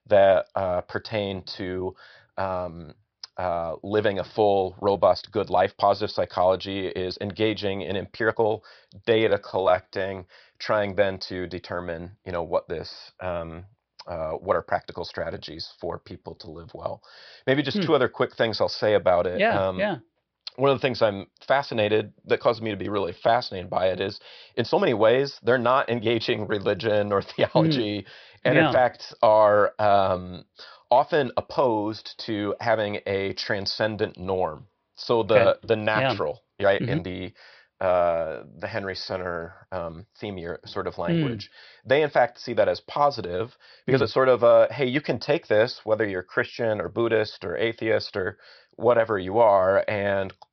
that uh, pertain to um, uh, living a full, robust, good life, positive psychology is engaging in empirical data collecting, trying then to determine you know what this um, uh, what are practical strategies for people to live well. Maybe just hmm. two other quick things i 'll say about it yeah. Um, yeah. One of the things I'm fascinated—that causes me to be really fascinated by it—is in so many ways they're not engaging religion or theology, mm. and yeah. in fact are um, often opposed to having a transcendent norm. So the okay. the natural, yeah. right, mm-hmm. in the uh, the Henry Center um, theme sort of language, mm. they in fact see that as positive because, because it's, it's sort of a hey, you can take this whether you're Christian or Buddhist or atheist or whatever you are and